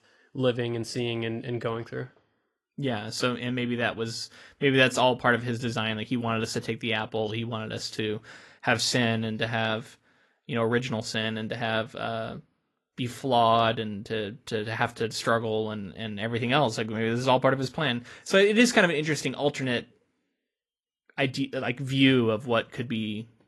living and seeing and, and going through yeah so and maybe that was maybe that's all part of his design like he wanted us to take the apple he wanted us to have sin and to have you know original sin and to have uh be flawed and to, to to have to struggle and and everything else. Like maybe this is all part of his plan. So it is kind of an interesting alternate idea, like view of what could be